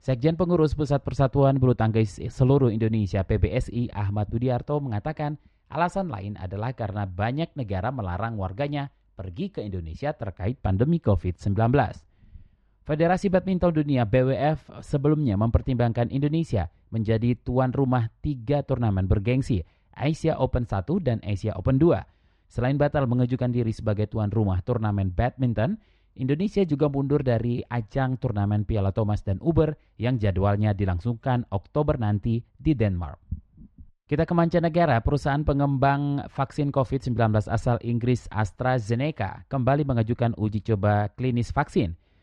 Sekjen Pengurus Pusat Persatuan Bulu Tangkis Seluruh Indonesia PBSI Ahmad Budiarto mengatakan Alasan lain adalah karena banyak negara melarang warganya pergi ke Indonesia terkait pandemi COVID-19. Federasi Badminton Dunia BWF sebelumnya mempertimbangkan Indonesia menjadi tuan rumah tiga turnamen bergengsi, Asia Open 1 dan Asia Open 2. Selain batal mengejukan diri sebagai tuan rumah turnamen badminton, Indonesia juga mundur dari ajang turnamen Piala Thomas dan Uber yang jadwalnya dilangsungkan Oktober nanti di Denmark. Kita ke mancanegara, perusahaan pengembang vaksin COVID-19 asal Inggris, AstraZeneca, kembali mengajukan uji coba klinis vaksin.